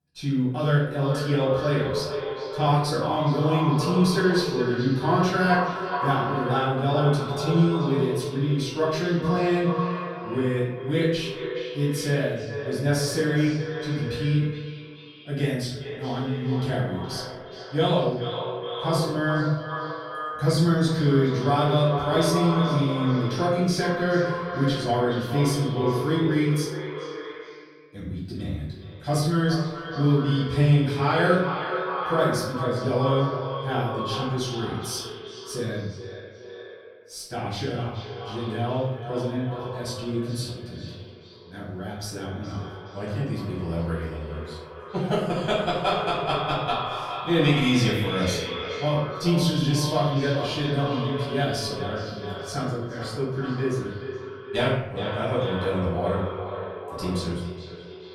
to other LTL players. Talks are ongoing with Teamsters for the new contract that would allow Yellow to continue with its restructuring plan with which it said was necessary to compete against non-union carriers. Yellow customer customers could drive up pricing in the trucking sector which is already facing low freight rates and weak demand. Customers will be paying higher price because yellow had the cheapest rates said stasha jindal president of sga consulting and that wraps that one up why can't these people have regular names they need to make it easier for us well teamsters just fucking got the shit done with ups so they sounds like they're still pretty busy yeah i thought they were dead in the water the teamsters